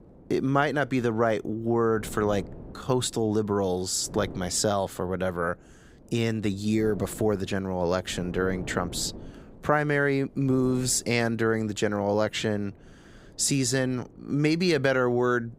it might not be the right word for like coastal liberals like myself or whatever in the year before the general election during Trump's primary moves and during the general election season maybe a better word